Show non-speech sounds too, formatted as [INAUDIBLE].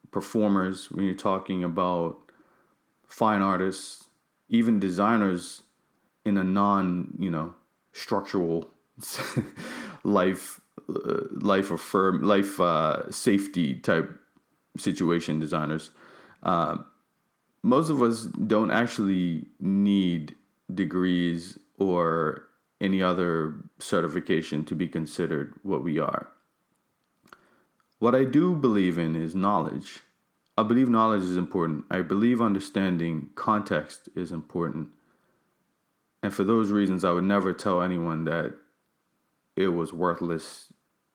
performers when you're talking about fine artists even designers in a non you know structural [LAUGHS] life Life or firm, life uh, safety type situation designers. Uh, most of us don't actually need degrees or any other certification to be considered what we are. What I do believe in is knowledge. I believe knowledge is important. I believe understanding context is important. And for those reasons, I would never tell anyone that it was worthless.